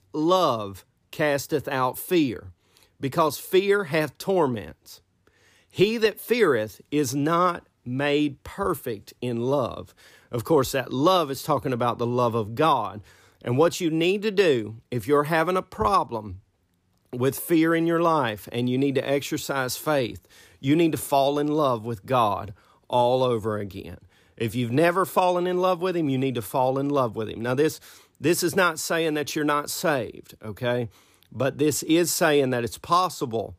love casteth out fear, because fear hath torments. He that feareth is not made perfect in love. Of course, that love is talking about the love of God. And what you need to do if you're having a problem with fear in your life and you need to exercise faith, you need to fall in love with God all over again. If you've never fallen in love with Him, you need to fall in love with Him. Now, this. This is not saying that you're not saved, okay? But this is saying that it's possible